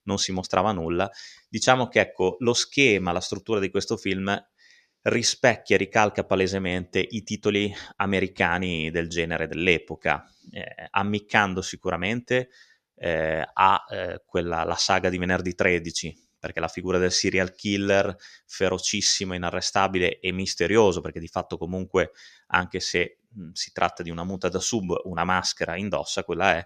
non si mostrava nulla diciamo che ecco lo schema la struttura di questo film rispecchia e ricalca palesemente i titoli americani del genere dell'epoca, eh, ammiccando sicuramente eh, a, eh, quella, la saga di venerdì 13, perché la figura del serial killer, ferocissimo, inarrestabile e misterioso, perché di fatto comunque anche se mh, si tratta di una muta da sub, una maschera indossa, quella è,